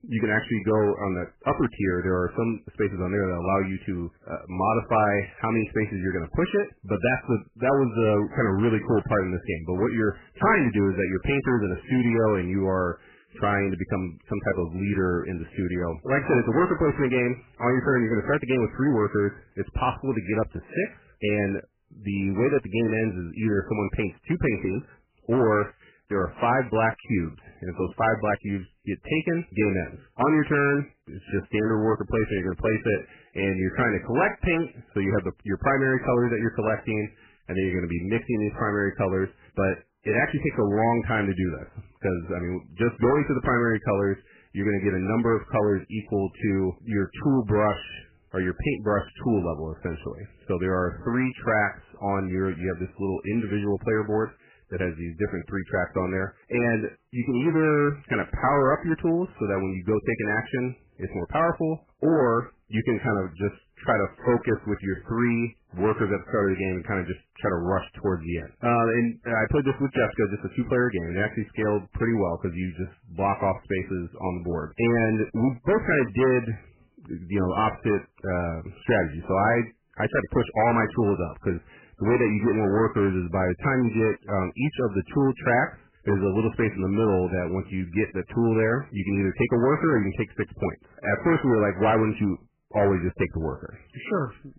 you can actually go on that upper tier there are some spaces on there that allow you to uh, modify how many spaces you're going to push it but that's the that was the kind of really cool part in this game but what you're trying to do is that your are painters in a studio and you are trying to become some type of leader in the studio. Like I said, it's a worker placement game. On your turn, you're going to start the game with 3 workers. It's possible to get up to 6. And the way that the game ends is either someone paints two paintings or there are 5 black cubes. And if those 5 black cubes get taken, game ends. On your turn, it's just standard worker placement. You're going to place it and you're trying to collect paint, so you have the your primary colors that you're collecting and then you're going to be mixing these primary colors, but it actually takes a long time to do this because, I mean, just going to the primary colors, you're going to get a number of colors equal to your tool brush or your paintbrush tool level, essentially. So there are three tracks on your, you have this little individual player board that has these different three tracks on there. And you can either kind of power up your tools so that when you go take an action, it's more powerful, or you can kind of just try to focus with your three workers at the start of the game and kind of just try to rush towards the end um, and i played this with jessica just a two-player game and it actually scaled pretty well because you just block off spaces on the board and we both kind of did you know opposite uh strategy so i i try to push all my tools up because the way that you get more workers is by the time you get on um, each of the tool tracks there's a little space in the middle that once you get the tool there you can either take a worker or you can take six points at first we were like why wouldn't you always just take the worker. Sure,